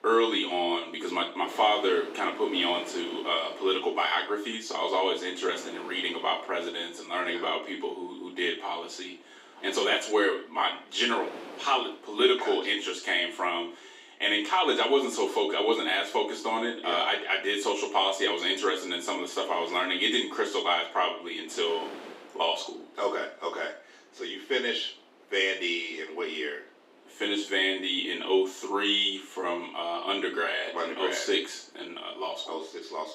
early on because my, my father kind of put me on to uh, political biography. So I was always interested in reading about presidents and learning yeah. about people who, who did policy. And so that's where my general polit- political gotcha. interest came from. And in college, I wasn't so focused. I wasn't as focused on it. Yeah. Uh, I, I did social policy. I was interested in some of the stuff I was learning. It didn't crystallize probably until law school. Okay. Okay. So you finish Vandy in what year? Finished Vandy in 03 from uh, undergrad, from undergrad. And 06 and uh, law school 06 law